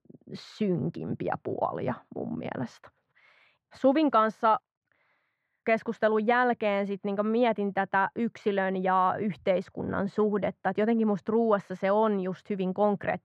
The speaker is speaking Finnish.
synkimpiä puolia mun mielestä. Suvin kanssa keskustelun jälkeen sit, niin mietin tätä yksilön ja yhteiskunnan suhdetta, että jotenkin musta ruuassa se on just hyvin